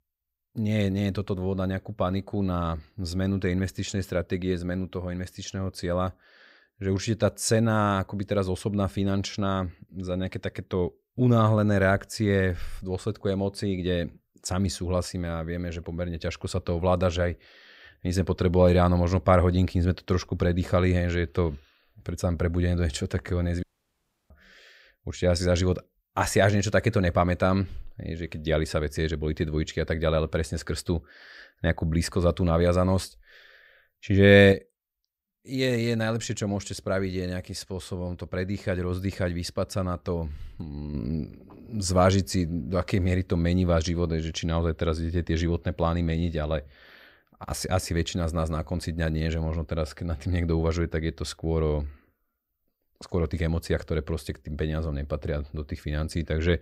nie, nie je toto dôvod na nejakú paniku na zmenu tej investičnej stratégie, zmenu toho investičného cieľa. Že určite tá cena, akoby teraz osobná, finančná, za nejaké takéto unáhlené reakcie v dôsledku emocií, kde sami súhlasíme a vieme, že pomerne ťažko sa to ovláda, že aj my sme potrebovali ráno možno pár hodín, kým sme to trošku predýchali, hej, že je to predsa sa prebudenie do niečoho takého nezvyčajného určite asi ja za život asi až niečo takéto nepamätám, hej, že keď diali sa veci, že boli tie dvojičky a tak ďalej, ale presne skrz tú nejakú blízko za tú naviazanosť. Čiže je, je najlepšie, čo môžete spraviť, je nejakým spôsobom to predýchať, rozdýchať, vyspať sa na to, zvážiť si, do akej miery to mení váš život, že či naozaj teraz idete tie životné plány meniť, ale asi, asi väčšina z nás na konci dňa nie, že možno teraz, keď nad tým niekto uvažuje, tak je to skôr o, skôr o tých emóciách, ktoré proste k tým peniazom nepatria do tých financií. Takže